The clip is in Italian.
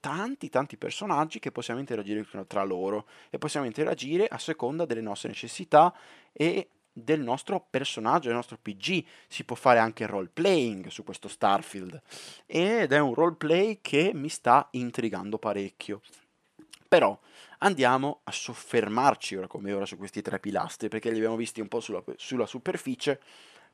tanti, tanti personaggi che possiamo interagire tra loro e possiamo interagire a seconda delle nostre necessità e del nostro personaggio, del nostro PG. Si può fare anche role-playing su questo Starfield ed è un role-play che mi sta intrigando parecchio. Però... Andiamo a soffermarci ora come ora su questi tre pilastri, perché li abbiamo visti un po' sulla, sulla superficie,